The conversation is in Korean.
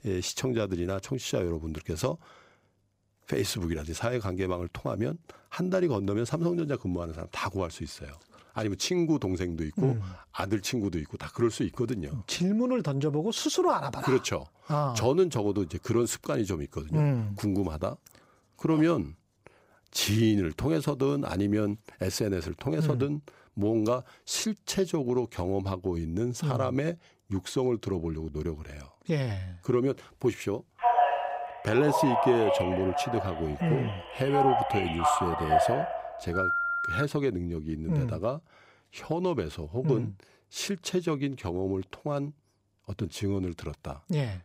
시청자들이나 청취자 여러분들께서 페이스북이라든지 사회관계망을 통하면 한 달이 건너면 삼성전자 근무하는 사람 다 구할 수 있어요. 아니면 친구 동생도 있고 음. 아들 친구도 있고 다 그럴 수 있거든요. 음. 질문을 던져보고 스스로 알아봐요. 그렇죠. 어. 저는 적어도 이제 그런 습관이 좀 있거든요. 음. 궁금하다. 그러면 지인을 통해서든 아니면 SNS를 통해서든 음. 뭔가 실체적으로 경험하고 있는 사람의 음. 육성을 들어보려고 노력을 해요. 예. 그러면 보십시오. 밸런스 있게 정보를 취득하고 있고 음. 해외로부터의 뉴스에 대해서 제가 해석의 능력이 있는 데다가 현업에서 혹은 음. 실체적인 경험을 통한 어떤 증언을 들었다. 예.